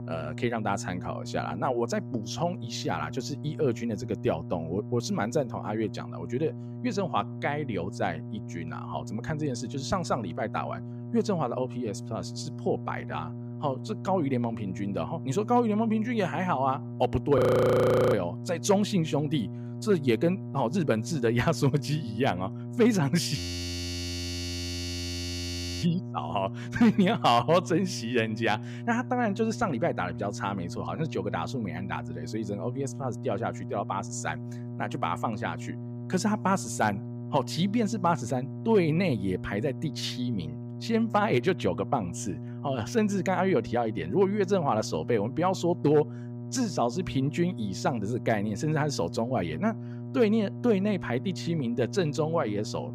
呃可以让大家参考一下啦。那我再补充一下啦，就是一二军的这个调动，我我是蛮赞同阿月讲的。我觉得岳振华该留在一军啊。哈，怎么看这件事？就是上上礼拜打完岳振华的 OPS Plus 是破百的啊。好、哦，这高于联盟平均的哈、哦，你说高于联盟平均也还好啊，哦不对哦，在中信兄弟，这也跟好、哦、日本制的压缩机一样哦，非常稀少哈，所以你要好好珍惜人家。那他当然就是上礼拜打的比较差，没错，好像是九个打数没安打之类，所以整个 OPS plus 掉下去，掉到八十三，那就把它放下去。可是他八十三，好，即便是八十三，队内也排在第七名，先发也就九个棒次，哦，甚至刚刚月有提到一点，如果岳振华的手背，我们不要说多。至少是平均以上的这个概念，甚至他是守中外野。那队内队内排第七名的正中外野手